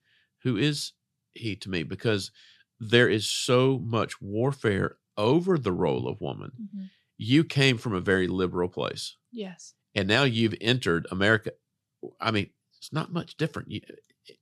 who is he to me because there is so much warfare over the role of woman mm-hmm. you came from a very liberal place yes and now you've entered america i mean it's not much different you,